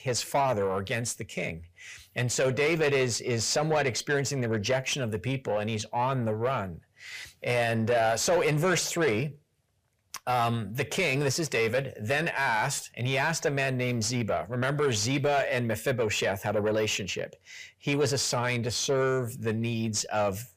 his father or against the king and so david is is somewhat experiencing the rejection of the people and he's on the run and uh, so in verse three, um, the king, this is David, then asked, and he asked a man named Ziba. Remember, Ziba and Mephibosheth had a relationship. He was assigned to serve the needs of